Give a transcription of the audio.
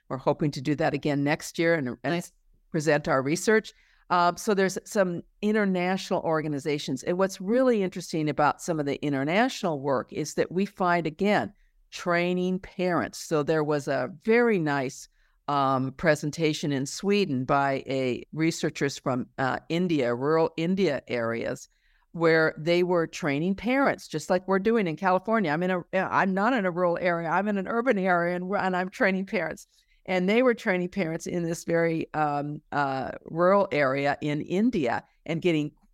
We're hoping to do that again next year and, and nice. I present our research. Um, so there's some international organizations, and what's really interesting about some of the international work is that we find again. Training parents. So there was a very nice um, presentation in Sweden by a researchers from uh, India, rural India areas, where they were training parents, just like we're doing in California. I'm, in a, I'm not in a rural area, I'm in an urban area, and, and I'm training parents. And they were training parents in this very um, uh, rural area in India and getting